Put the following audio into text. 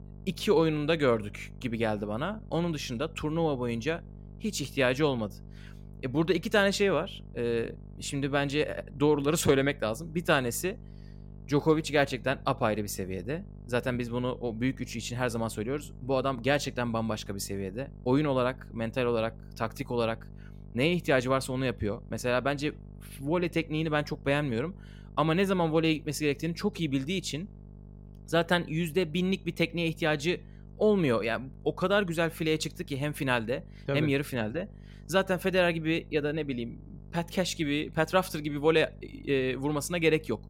iki oyununda gördük gibi geldi bana. Onun dışında turnuva boyunca hiç ihtiyacı olmadı. E burada iki tane şey var. E şimdi bence doğruları söylemek lazım. Bir tanesi, Djokovic gerçekten apayrı bir seviyede. Zaten biz bunu o büyük üçü için her zaman söylüyoruz. Bu adam gerçekten bambaşka bir seviyede. Oyun olarak, mental olarak, taktik olarak neye ihtiyacı varsa onu yapıyor. Mesela bence voley tekniğini ben çok beğenmiyorum. Ama ne zaman voley'e gitmesi gerektiğini çok iyi bildiği için Zaten yüzde binlik bir tekneye ihtiyacı olmuyor. Yani o kadar güzel fileye çıktı ki hem finalde Tabii. hem yarı finalde. Zaten Federer gibi ya da ne bileyim Pat Cash gibi, Pat Rafter gibi bole e, vurmasına gerek yok.